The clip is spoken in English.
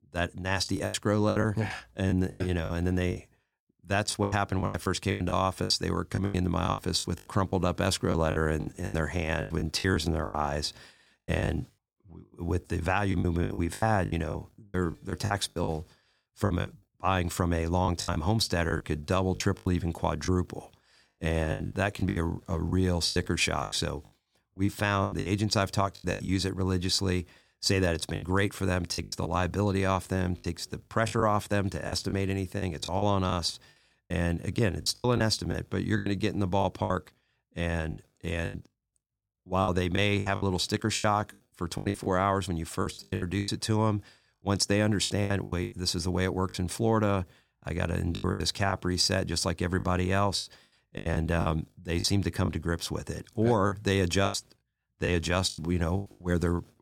that nasty escrow letter, yeah. and yeah. you know, and then they that's what happened when I first came into office. They were coming into my office with a crumpled up escrow letter in in their hand, with tears in their eyes, and w- with the value movement we've had, you know, their their tax bill from a, buying from a longtime homesteader could double, triple, even quadruple, and that can be a, a real sticker shock. So. We found the agents I've talked to that use it religiously say that it's been great for them. Takes the liability off them, takes the pressure off them to estimate anything. It's all on us, and again, it's still an estimate. But you're going to get in the ballpark, and and while they may have a little sticker shock for 24 hours when you first introduce it to them, once they understand, wait, this is the way it works in Florida. I got to endure this cap reset just like everybody else. And um, they seem to come to grips with it or they adjust they adjust you know where their